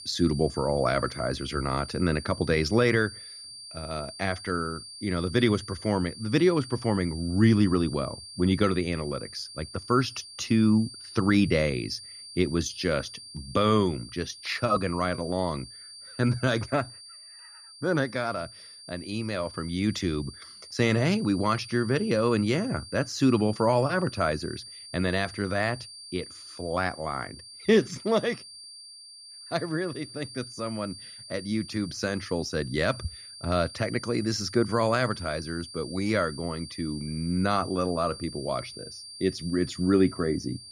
suitable for all advertisers or not, and then a couple days later. Uh, after you know the video was performing the video was performing really really well when you go to the analytics like the first two three days it was just boom just chugging right along and then I got then I got a an email from YouTube saying hey we watched your video and yeah, that's suitable for all advertisers and then after that it flatlined. it's like, I really think that someone at YouTube Central said, "Yep, uh, technically this is good for all advertisers, but we are going to not let a lot of people watch this." It's it's really crazy.